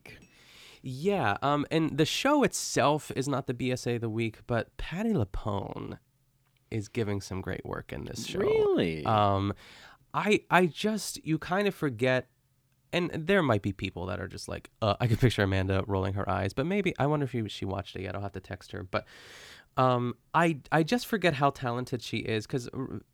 yeah. Um, and the show itself is not the bsa of the week, but patty lapone. Is giving some great work in this show. Really? Um, I, I just, you kind of forget, and there might be people that are just like, uh, I can picture Amanda rolling her eyes, but maybe, I wonder if she, she watched it yet. I'll have to text her, but um, I, I just forget how talented she is because,